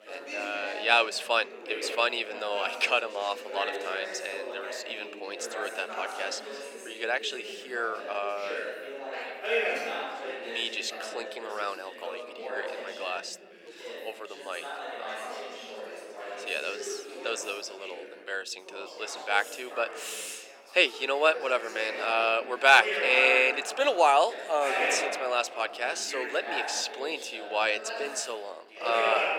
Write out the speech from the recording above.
and uh, yeah, it was fun. It was fun, even though I cut him off a lot of times, and there was even points throughout that podcast where you could actually hear uh, me just clinking around alcohol. You could hear it in my glass over the mic. Um, so yeah, that was that was that was a little embarrassing to listen back to, but hey you know what whatever man uh, we're back and it's been a while um, since my last podcast so let me explain to you why it's been so long uh,